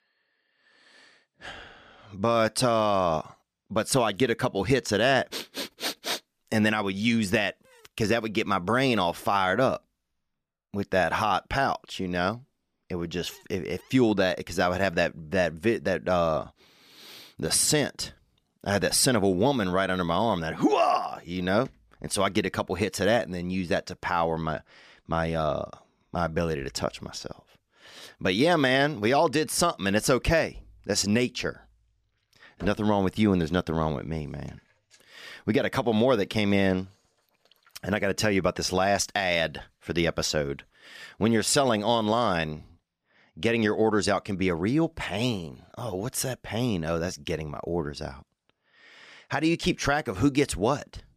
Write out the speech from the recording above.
But uh but so I'd get a couple hits of that, and then I would use that cuz that would get my brain all fired up with that hot pouch, you know? It would just it, it fuel that cuz I would have that that vi, that uh the scent. I had that scent of a woman right under my arm that. Whoa, you know? And so I get a couple hits of that and then use that to power my my uh my ability to touch myself. But yeah, man, we all did something and it's okay. That's nature. There's nothing wrong with you and there's nothing wrong with me, man. We got a couple more that came in and I got to tell you about this last ad for the episode. When you're selling online, getting your orders out can be a real pain. Oh, what's that pain? Oh, that's getting my orders out. How do you keep track of who gets what?